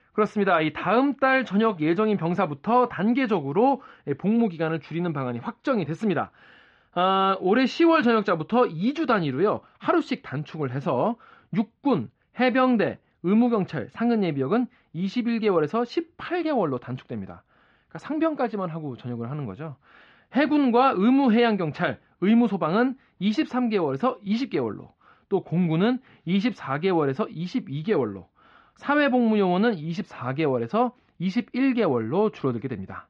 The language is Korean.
그렇습니다. 이 다음 달 저녁 예정인 병사부터 단계적으로 복무 기간을 줄이는 방안이 확정이 됐습니다. 아, 올해 10월 저녁자부터 2주 단위로요. 하루씩 단축을 해서 육군 해병대 의무 경찰 상근 예비역은 21개월에서 18개월로 단축됩니다. 그러니까 상병까지만 하고 전역을 하는 거죠. 해군과 의무 해양경찰 의무 소방은 (23개월에서) (20개월로) 또 공군은 (24개월에서) (22개월로) 사회복무요원은 (24개월에서) (21개월로) 줄어들게 됩니다.